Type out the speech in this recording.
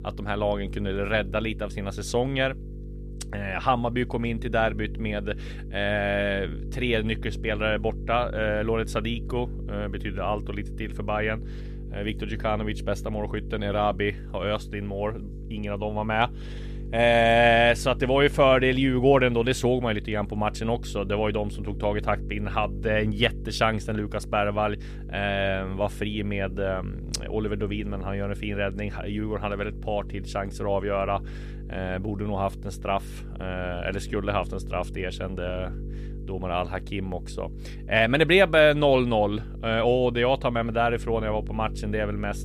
att de här lagen kunde rädda lite av sina säsonger. Hammarby kom in till derbyt med eh, tre nyckelspelare borta. Eh, Loret Sadiko eh, betydde allt och lite till för Bayern eh, Viktor Djukanovic bästa målskytten, Erabi har och in mål, inga av dem var med. Eh, så att det var ju fördel Djurgården då, det såg man ju lite grann på matchen också Det var ju de som tog tag i taktpinnen, hade en jättechans när Lukas Bärval eh, Var fri med eh, Oliver Dovin, men han gör en fin räddning Djurgården hade väl ett par till chanser att avgöra eh, Borde nog haft en straff, eh, eller skulle haft en straff, det erkände Domare Al Hakim också. Eh, men det blev eh, 0-0. Eh, och det jag tar med mig därifrån, när jag var på matchen, det är väl